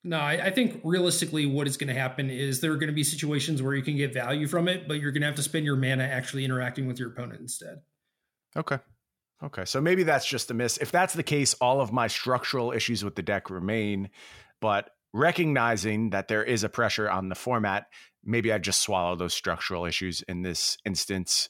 no I, I think realistically what is going to happen is there are going to be situations where you can get value from it but you're gonna have to spend your mana actually interacting with your opponent instead okay Okay, so maybe that's just a miss. If that's the case, all of my structural issues with the deck remain, but. Recognizing that there is a pressure on the format, maybe I'd just swallow those structural issues in this instance.